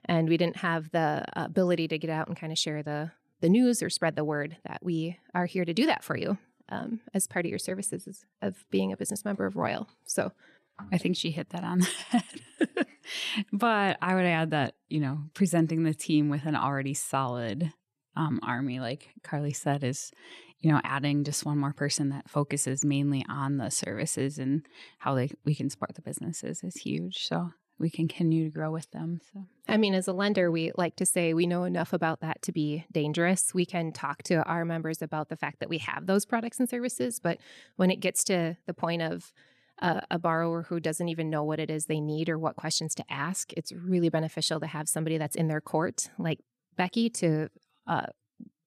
and we didn't have the ability to get out and kind of share the the news or spread the word that we are here to do that for you um, as part of your services of being a business member of Royal. So, I think she hit that on. The head. but I would add that you know presenting the team with an already solid um, army, like Carly said, is you know adding just one more person that focuses mainly on the services and how they we can support the businesses is huge so we can continue to grow with them so. i mean as a lender we like to say we know enough about that to be dangerous we can talk to our members about the fact that we have those products and services but when it gets to the point of uh, a borrower who doesn't even know what it is they need or what questions to ask it's really beneficial to have somebody that's in their court like becky to uh,